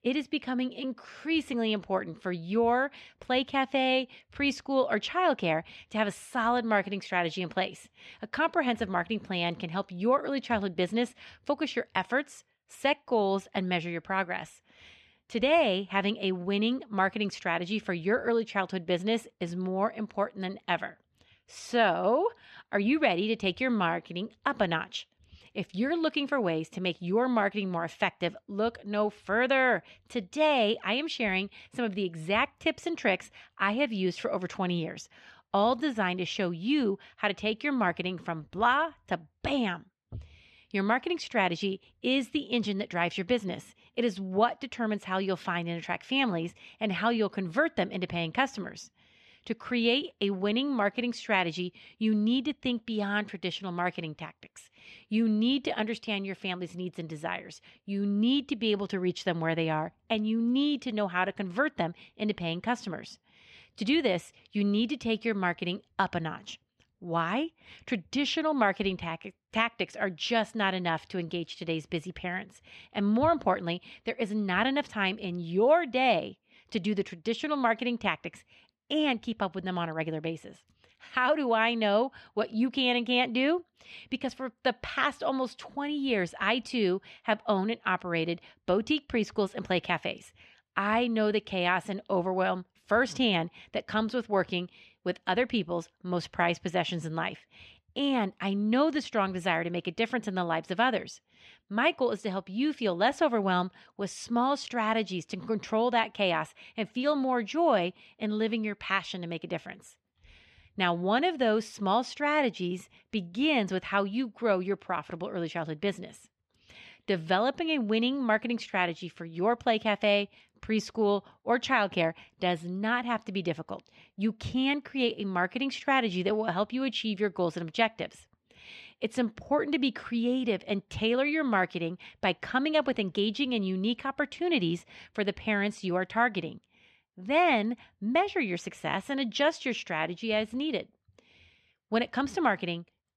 it is becoming increasingly important for your play cafe, preschool, or childcare to have a solid marketing strategy in place. A comprehensive marketing plan can help your early childhood business focus your efforts, set goals, and measure your progress. Today, having a winning marketing strategy for your early childhood business is more important than ever. So, are you ready to take your marketing up a notch? If you're looking for ways to make your marketing more effective, look no further. Today, I am sharing some of the exact tips and tricks I have used for over 20 years, all designed to show you how to take your marketing from blah to bam. Your marketing strategy is the engine that drives your business, it is what determines how you'll find and attract families and how you'll convert them into paying customers. To create a winning marketing strategy, you need to think beyond traditional marketing tactics. You need to understand your family's needs and desires. You need to be able to reach them where they are, and you need to know how to convert them into paying customers. To do this, you need to take your marketing up a notch. Why? Traditional marketing t- tactics are just not enough to engage today's busy parents. And more importantly, there is not enough time in your day to do the traditional marketing tactics. And keep up with them on a regular basis. How do I know what you can and can't do? Because for the past almost 20 years, I too have owned and operated boutique preschools and play cafes. I know the chaos and overwhelm firsthand that comes with working with other people's most prized possessions in life. And I know the strong desire to make a difference in the lives of others. My goal is to help you feel less overwhelmed with small strategies to control that chaos and feel more joy in living your passion to make a difference. Now, one of those small strategies begins with how you grow your profitable early childhood business. Developing a winning marketing strategy for your play cafe, preschool, or childcare does not have to be difficult. You can create a marketing strategy that will help you achieve your goals and objectives. It's important to be creative and tailor your marketing by coming up with engaging and unique opportunities for the parents you are targeting. Then measure your success and adjust your strategy as needed. When it comes to marketing,